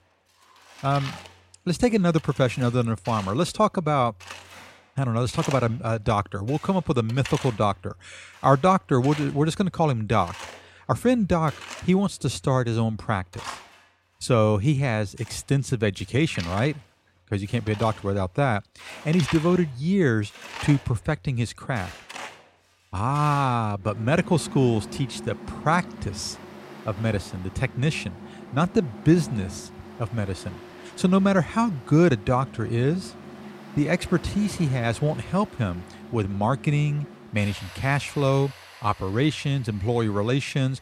Um, let's take another profession other than a farmer. Let's talk about I don't know. Let's talk about a, a doctor. We'll come up with a mythical doctor. Our doctor, we're, we're just going to call him Doc. Our friend Doc, he wants to start his own practice. So he has extensive education, right? Because you can't be a doctor without that. And he's devoted years to perfecting his craft. Ah, but medical schools teach the practice of medicine, the technician, not the business of medicine. So no matter how good a doctor is, the expertise he has won't help him with marketing, managing cash flow, operations, employee relations,